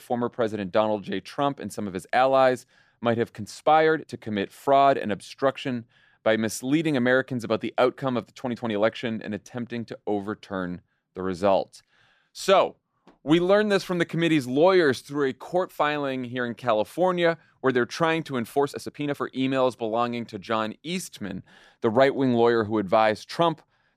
former President Donald J Trump and some of his allies might have conspired to commit fraud and obstruction by misleading Americans about the outcome of the 2020 election and attempting to overturn the results so we learned this from the committee's lawyers through a court filing here in california where they're trying to enforce a subpoena for emails belonging to john eastman the right-wing lawyer who advised trump